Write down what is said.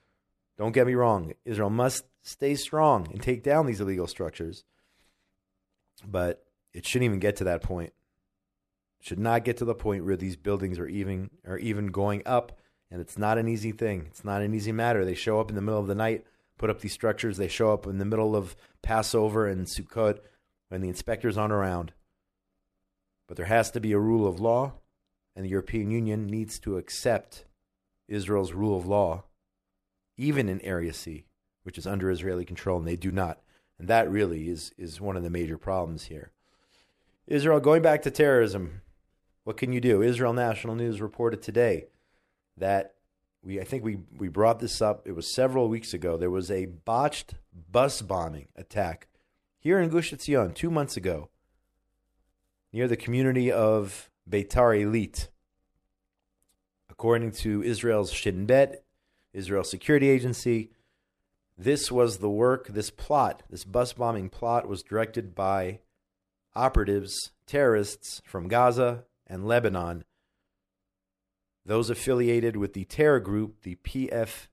Don't get me wrong, Israel must stay strong and take down these illegal structures, but it shouldn't even get to that point. It should not get to the point where these buildings are even are even going up. And it's not an easy thing. It's not an easy matter. They show up in the middle of the night, put up these structures. They show up in the middle of Passover and Sukkot when the inspectors aren't around. But there has to be a rule of law, and the European Union needs to accept Israel's rule of law, even in Area C, which is under Israeli control, and they do not. And that really is, is one of the major problems here. Israel, going back to terrorism, what can you do? Israel National News reported today, that we, I think we, we brought this up, it was several weeks ago, there was a botched bus bombing attack here in Gush Etzion, two months ago, near the community of Beit Elite. According to Israel's Shin Bet, Israel Security Agency, this was the work, this plot, this bus bombing plot was directed by operatives, terrorists from Gaza and Lebanon, those affiliated with the terror group, the